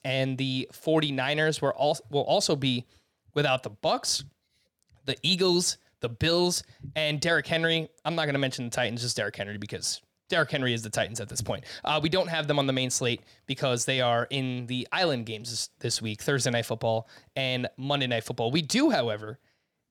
and the 49ers were all will also be without the Bucks, the Eagles, the Bills, and Derrick Henry. I'm not going to mention the Titans, just Derrick Henry, because Derek Henry is the Titans at this point. Uh, we don't have them on the main slate because they are in the island games this week Thursday night football and Monday night football. We do, however,